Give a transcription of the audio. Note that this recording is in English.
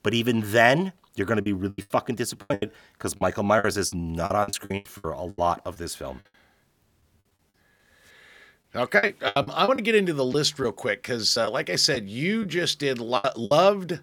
But even then, you're going to be really fucking disappointed because Michael Myers is not on screen for a lot of this film. Okay. Um, I want to get into the list real quick because, uh, like I said, you just did lo- loved,